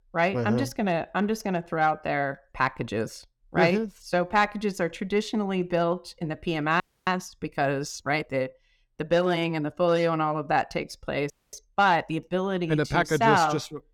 right? Uh-huh. I'm just gonna I'm just gonna throw out their packages, right? Uh-huh. So packages are traditionally built in the PMS because, right, the the billing and the folio and all of that takes place, but the ability and to the packages sell, just